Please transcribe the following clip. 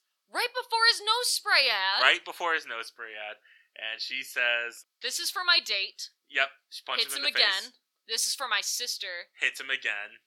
right before his nose spray ad right before his nose spray ad and she says, This is for my date. Yep. She punches him, in the him face. again. This is for my sister. Hits him again.